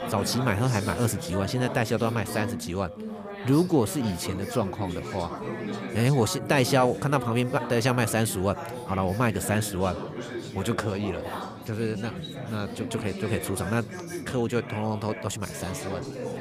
早期买还买二十几万，现在代销都要卖三十几万。如果是以前的状况的话，诶、欸，我现代销，看到旁边代销卖三十万，好了，我卖个三十万，我就可以了，就是那那就就可以就可以出厂，那客户就會通通都都去买三十万的